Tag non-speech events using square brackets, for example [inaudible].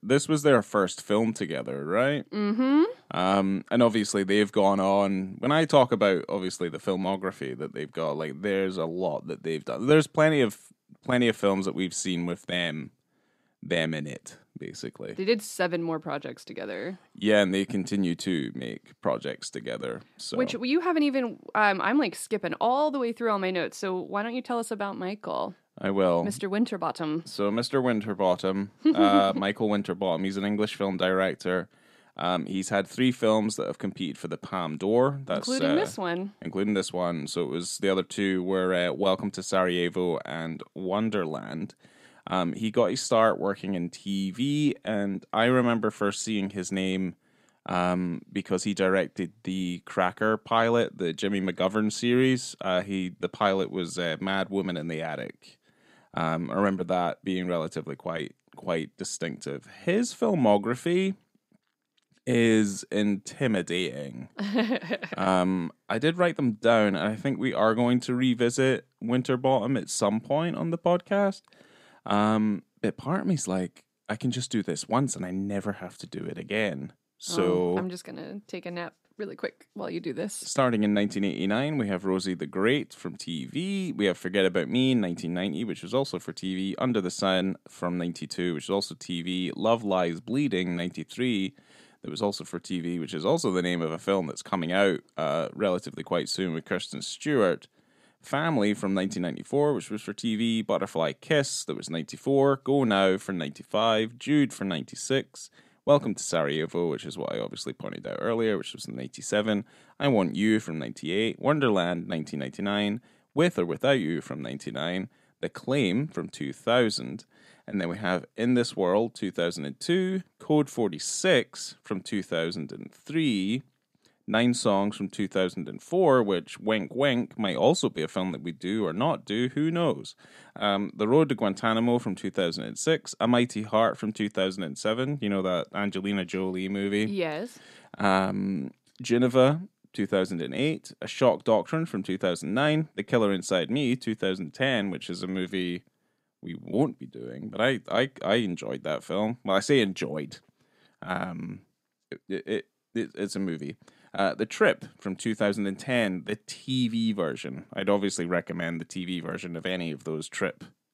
this was their first film together, right? Hmm. Um, and obviously, they've gone on. When I talk about obviously the filmography that they've got, like there's a lot that they've done. There's plenty of plenty of films that we've seen with them them in it, basically, they did seven more projects together, yeah, and they continue to make projects together, so which well, you haven't even um I'm like skipping all the way through all my notes, so why don't you tell us about Michael? I will Mr. Winterbottom, so Mr. Winterbottom, uh, [laughs] Michael Winterbottom, he's an English film director. Um, he's had three films that have competed for the Palm door that's including uh, this one, including this one, so it was the other two were uh, welcome to Sarajevo and Wonderland. Um, he got his start working in TV, and I remember first seeing his name um, because he directed the Cracker pilot, the Jimmy McGovern series. Uh, he the pilot was uh, Mad Woman in the Attic. Um, I remember that being relatively quite quite distinctive. His filmography is intimidating. [laughs] um, I did write them down. and I think we are going to revisit Winterbottom at some point on the podcast. Um, but part of me's like, I can just do this once and I never have to do it again. So um, I'm just gonna take a nap really quick while you do this. Starting in nineteen eighty-nine, we have Rosie the Great from TV. We have Forget About Me nineteen ninety, which was also for TV, Under the Sun from ninety-two, which is also TV, Love Lies Bleeding, ninety-three, that was also for TV, which is also the name of a film that's coming out uh, relatively quite soon with Kirsten Stewart. Family from 1994, which was for TV, Butterfly Kiss, that was 94, Go Now from 95, Jude for 96, Welcome to Sarajevo, which is what I obviously pointed out earlier, which was in 97, I Want You from 98, Wonderland 1999, With or Without You from 99, The Claim from 2000, and then we have In This World 2002, Code 46 from 2003, Nine songs from two thousand and four, which wink, wink, might also be a film that we do or not do. Who knows? Um, the Road to Guantanamo from two thousand and six, A Mighty Heart from two thousand and seven. You know that Angelina Jolie movie? Yes. Um, Geneva two thousand and eight, A Shock Doctrine from two thousand nine, The Killer Inside Me two thousand ten, which is a movie we won't be doing. But I, I, I enjoyed that film. Well, I say enjoyed. Um, it, it, it, it's a movie. Uh, the Trip from 2010, the TV version. I'd obviously recommend the TV version of any of those trip